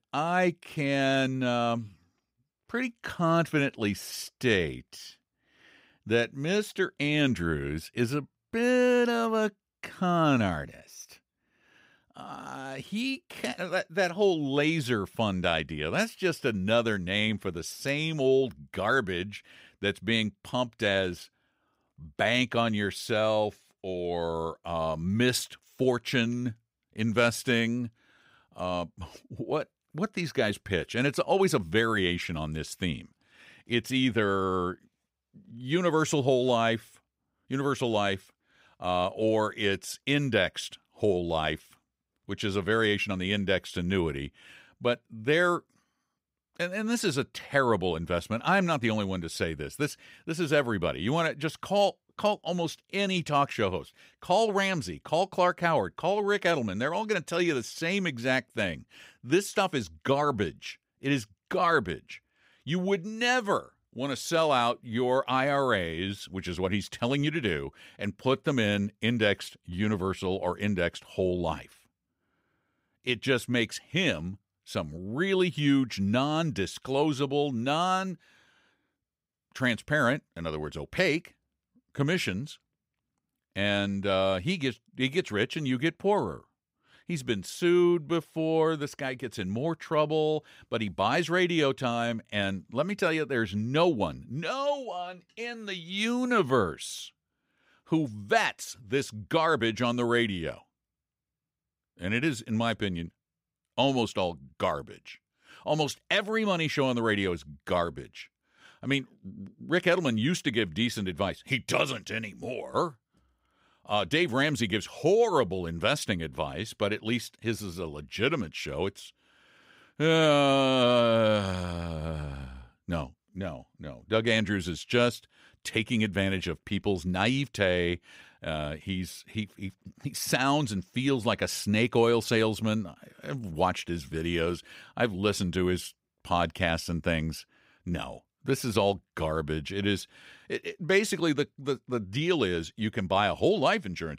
I can um, pretty confidently state that mister Andrews is a bit of a con artist. Uh, he can, that, that whole laser fund idea. That's just another name for the same old garbage that's being pumped as bank on yourself or uh, missed fortune investing. Uh, what what these guys pitch, and it's always a variation on this theme. It's either universal whole life, universal life, uh, or it's indexed whole life. Which is a variation on the indexed annuity, but they're and, and this is a terrible investment. I'm not the only one to say this. This this is everybody. You want to just call call almost any talk show host. Call Ramsey, call Clark Howard, call Rick Edelman. They're all gonna tell you the same exact thing. This stuff is garbage. It is garbage. You would never want to sell out your IRAs, which is what he's telling you to do, and put them in indexed universal or indexed whole life. It just makes him some really huge, non-disclosable, non-transparent—in other words, opaque—commissions, and uh, he gets he gets rich, and you get poorer. He's been sued before. This guy gets in more trouble, but he buys radio time, and let me tell you, there's no one, no one in the universe who vets this garbage on the radio. And it is, in my opinion, almost all garbage. Almost every money show on the radio is garbage. I mean, Rick Edelman used to give decent advice, he doesn't anymore. Uh, Dave Ramsey gives horrible investing advice, but at least his is a legitimate show. It's. Uh, no no, no. doug andrews is just taking advantage of people's naivete. Uh, he's, he, he, he sounds and feels like a snake oil salesman. i've watched his videos. i've listened to his podcasts and things. no, this is all garbage. it is it, it, basically the, the, the deal is you can buy a whole life